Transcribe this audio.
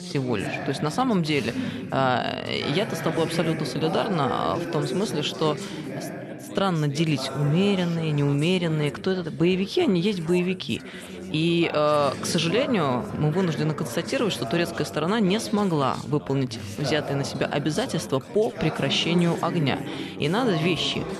всего лишь. То есть на самом деле я-то с тобой абсолютно солидарна в том смысле, что странно делить умеренные неумеренные кто это боевики они есть боевики и к сожалению мы вынуждены констатировать что турецкая сторона не смогла выполнить взятые на себя обязательства по прекращению огня и надо вещи